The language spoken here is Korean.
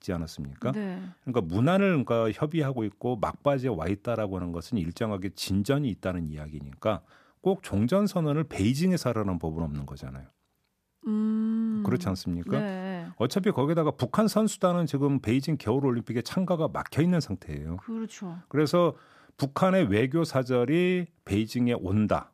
않았습니까? 네. 그러니까 문안을 그러니까 협의하고 있고 막바지에 와 있다라고 하는 것은 일정하게 진전이 있다는 이야기니까 꼭 종전선언을 베이징에서라는 법은 없는 거잖아요. 음, 그렇지 않습니까? 네. 어차피 거기다가 북한 선수단은 지금 베이징 겨울 올림픽에 참가가 막혀 있는 상태예요. 그렇죠. 그래서 북한의 외교 사절이 베이징에 온다,